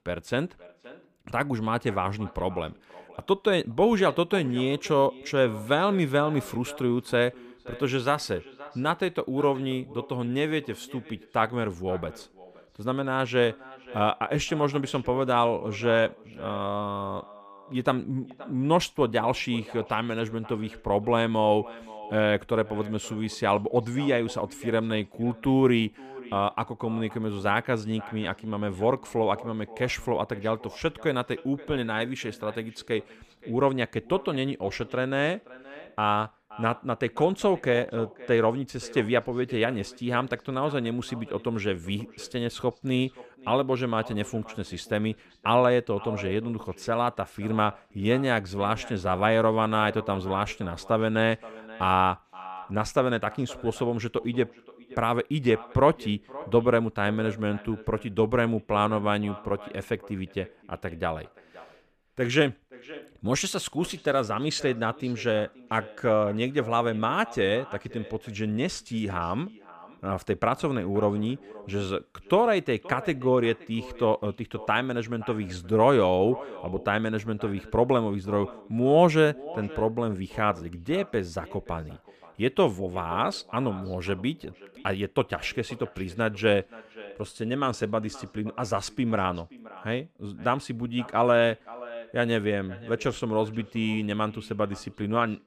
20%, tak už máte vážny problém. A toto je, bohužiaľ toto je niečo, čo je veľmi, veľmi frustrujúce, pretože zase na tejto úrovni do toho neviete vstúpiť takmer vôbec. To znamená, že... A ešte možno by som povedal, že je tam množstvo ďalších time managementových problémov, ktoré povedzme súvisia alebo odvíjajú sa od firemnej kultúry ako komunikujeme so zákazníkmi, aký máme workflow, aký máme cashflow a tak ďalej. To všetko je na tej úplne najvyššej strategickej úrovni. Aké toto není ošetrené a na, na tej koncovke tej rovnice ste vy a poviete, ja nestíham, tak to naozaj nemusí byť o tom, že vy ste neschopní alebo že máte nefunkčné systémy, ale je to o tom, že jednoducho celá tá firma je nejak zvláštne zavajerovaná, je to tam zvláštne nastavené a nastavené takým spôsobom, že to ide práve ide proti dobrému time managementu, proti dobrému plánovaniu, proti efektivite a tak ďalej. Takže môžete sa skúsiť teraz zamyslieť nad tým, že ak niekde v hlave máte taký ten pocit, že nestíham v tej pracovnej úrovni, že z ktorej tej kategórie týchto, týchto time managementových zdrojov alebo time managementových problémových zdrojov môže ten problém vychádzať. Kde je pes zakopaný? Je to vo vás? Áno, môže byť. A je to ťažké si to priznať, že proste nemám seba disciplínu a zaspím ráno. Hej, dám si budík, ale ja neviem, večer som rozbitý, nemám tu seba disciplínu a